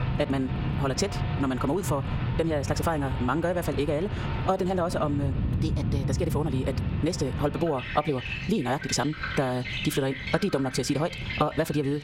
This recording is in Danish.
at man holder tæt når man kommer ud for den her slags erfaringer mange gør i hvert fald ikke alle og den handler også om uh, det at uh, der sker det forunderlige at næste hold oplever lige nøjagtigt det samme, der de flytter ind. Og de er dumme nok til at sige det højt. Og hvad får de at vide?